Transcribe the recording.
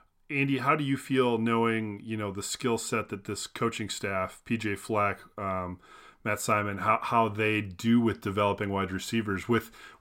Andy, how do you feel knowing you know the skill set that this coaching staff, PJ Flack, um, Matt Simon, how how they do with developing wide receivers with